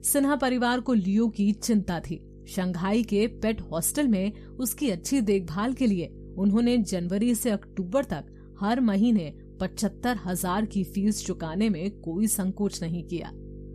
सिन्हा परिवार को लियो की चिंता थी शंघाई के पेट हॉस्टल में उसकी अच्छी देखभाल के लिए उन्होंने जनवरी से अक्टूबर तक हर महीने पचहत्तर हजार की फीस चुकाने में कोई संकोच नहीं किया